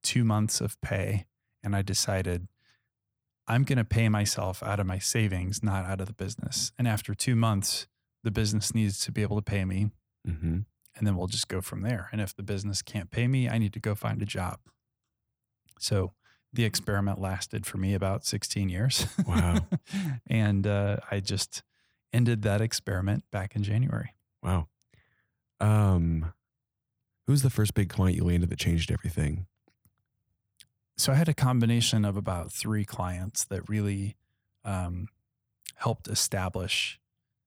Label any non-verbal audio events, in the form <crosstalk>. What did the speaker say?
two months of pay and i decided i'm going to pay myself out of my savings not out of the business and after two months the business needs to be able to pay me mm-hmm. and then we'll just go from there and if the business can't pay me i need to go find a job so the experiment lasted for me about sixteen years. Wow, <laughs> and uh, I just ended that experiment back in January. Wow. Um, who's the first big client you landed that changed everything? So I had a combination of about three clients that really um, helped establish